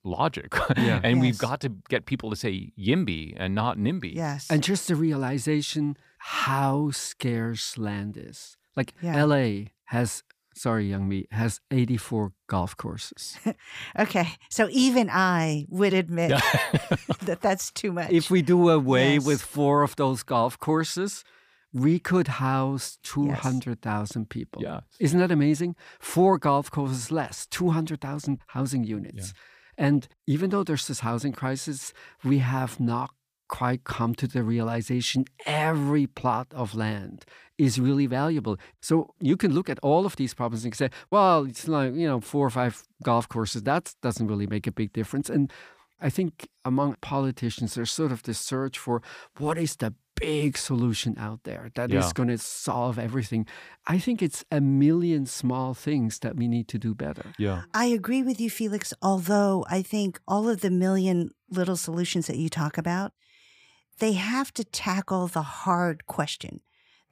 logic yeah. and yes. we've got to get people to say yimby and not nimby yes. and just the realization how scarce land is like yeah. la has sorry young me has 84 golf courses okay so even i would admit yeah. that that's too much if we do away yes. with four of those golf courses we could house two hundred thousand yes. people. Yes. Isn't that amazing? Four golf courses less, two hundred thousand housing units, yeah. and even though there's this housing crisis, we have not quite come to the realization every plot of land is really valuable. So you can look at all of these problems and say, well, it's like you know four or five golf courses. That doesn't really make a big difference, and. I think among politicians there's sort of this search for what is the big solution out there that yeah. is going to solve everything. I think it's a million small things that we need to do better. Yeah. I agree with you Felix although I think all of the million little solutions that you talk about they have to tackle the hard question,